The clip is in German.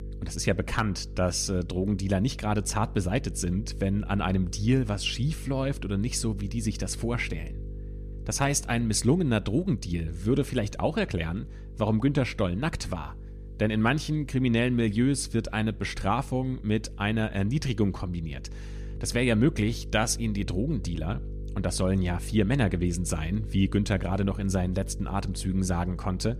Und es ist ja bekannt, dass äh, Drogendealer nicht gerade zart beseitet sind, wenn an einem Deal was schief läuft oder nicht so wie die sich das vorstellen. Das heißt, ein misslungener Drogendeal würde vielleicht auch erklären, warum Günther Stoll nackt war. Denn in manchen kriminellen Milieus wird eine Bestrafung mit einer Erniedrigung kombiniert. Das wäre ja möglich, dass ihn die Drogendealer – und das sollen ja vier Männer gewesen sein, wie Günther gerade noch in seinen letzten Atemzügen sagen konnte.